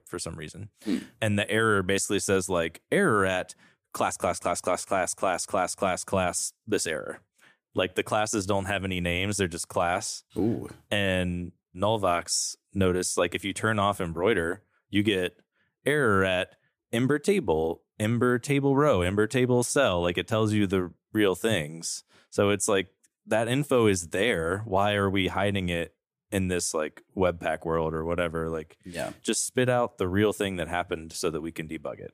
for some reason. and the error basically says like error at class, class, class, class, class, class, class, class, class, this error. Like the classes don't have any names. They're just class. Ooh. And NullVox notice, like if you turn off embroider, you get error at Ember table, Ember table row, Ember table cell. Like it tells you the real things. So it's like that info is there. Why are we hiding it? In this like webpack world or whatever, like, yeah, just spit out the real thing that happened so that we can debug it,